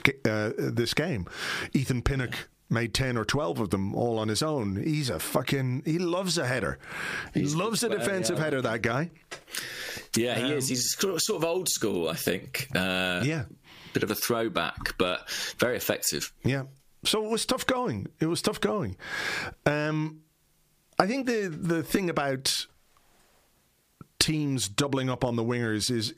uh, this game. Ethan Pinnock. Okay. Made ten or twelve of them all on his own. He's a fucking. He loves a header. He He's loves a 12, defensive yeah. header. That guy. Yeah, he um, is. He's sort of old school, I think. Uh, yeah, bit of a throwback, but very effective. Yeah. So it was tough going. It was tough going. Um, I think the the thing about teams doubling up on the wingers is